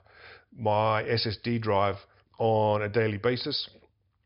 my SSD drive on a daily basis.